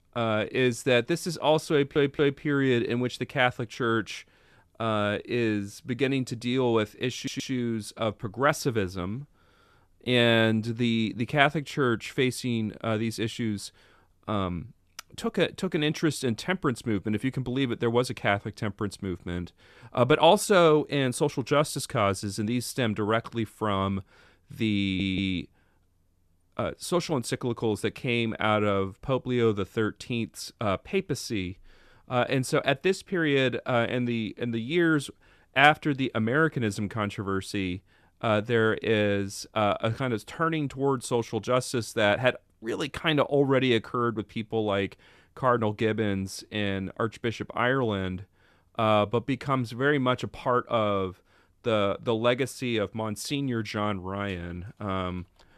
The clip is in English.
uh, is that this is also a period in which the Catholic Church. Uh, is beginning to deal with issues of progressivism, and the the Catholic Church facing uh, these issues um, took a took an interest in temperance movement. If you can believe it, there was a Catholic temperance movement, uh, but also in social justice causes, and these stem directly from the uh, social encyclicals that came out of Pope Leo the uh papacy, uh, and so at this period and uh, the and the years. After the Americanism controversy, uh, there is uh, a kind of turning towards social justice that had really kind of already occurred with people like Cardinal Gibbons and Archbishop Ireland, uh, but becomes very much a part of the the legacy of Monsignor John Ryan. Um,